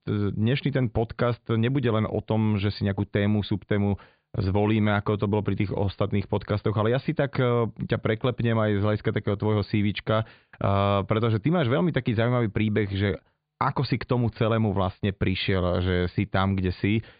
dnešný ten podcast nebude len o tom, že si nejakú tému, subtému zvolíme, ako to bolo pri tých ostatných podcastoch, ale ja si tak ťa preklepnem aj z hľadiska takého tvojho CVčka, Uh, pretože ty máš veľmi taký zaujímavý príbeh, že ako si k tomu celému vlastne prišiel, že si tam, kde si